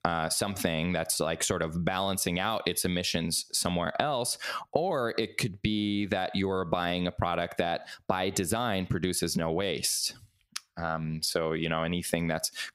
something that's like sort of balancing out its emissions somewhere else. Or it could be that you're buying a product that by design produces no waste. Um, so, you know, anything that's